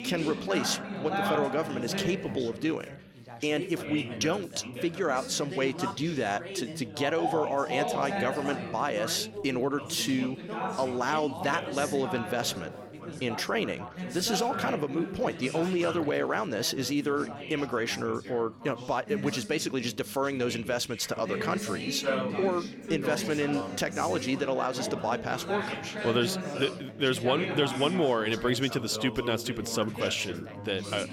can replace what the federal government is capable of doing and if we don't figure out some way to do that to, to get over our anti-government bias in order to allow that level of investment in training this is all kind of a moot point the only other way around this is either immigration or or you know, by, which is basically just deferring those investments to other countries or investment in technology that allows us to bypass workers well there's the, there's one there's one more and it brings me to the stupid not stupid sub question that i,